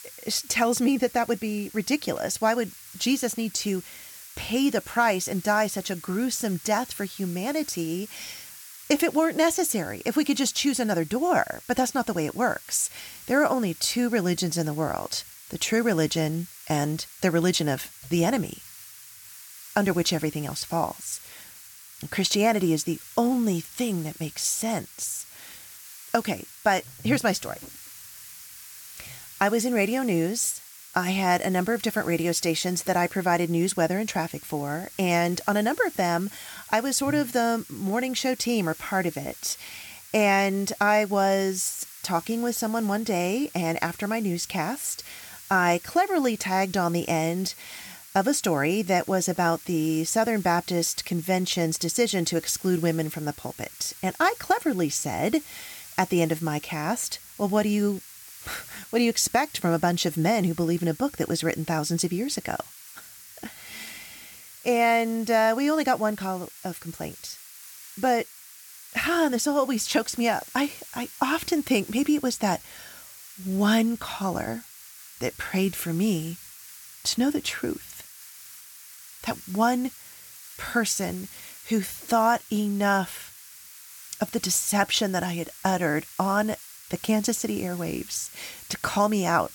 Tells me that that would be ridiculous. Why would Jesus need to pay the price and die such a gruesome death for humanity if it weren't necessary, if we could just choose another door? But that's not the way it works. There are only two religions in the world the true religion and the religion of the enemy, under which everything else falls. And Christianity is the only thing that makes sense. Okay, but here's my story. I was in radio news. I had a number of different radio stations that I provided news, weather, and traffic for. And on a number of them, I was sort of the morning show team or part of it. And I was talking with someone one day. And after my newscast, I cleverly tagged on the end of a story that was about the Southern Baptist convention's decision to exclude women from the pulpit. And I cleverly said at the end of my cast, well, what do you? What do you expect from a bunch of men who believe in a book that was written thousands of years ago? and uh, we only got one call of complaint. But, huh, this always chokes me up. I, I often think maybe it was that one caller that prayed for me to know the truth. That one person who thought enough of the deception that I had uttered on. The Kansas City airwaves to call me out